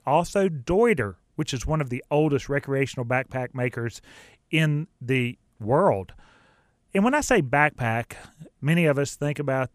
also Deuter, which is one of the oldest recreational backpack makers in the world. And when I say backpack, many of us think about